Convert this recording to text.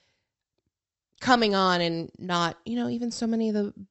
coming on and not you know even so many of the